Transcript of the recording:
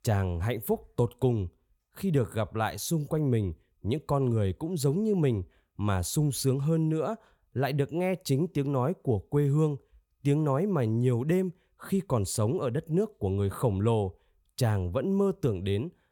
Chàng hạnh phúc tột cùng khi được gặp lại xung quanh mình những con người cũng giống như mình mà sung sướng hơn nữa, lại được nghe chính tiếng nói của quê hương, tiếng nói mà nhiều đêm khi còn sống ở đất nước của người khổng lồ, chàng vẫn mơ tưởng đến,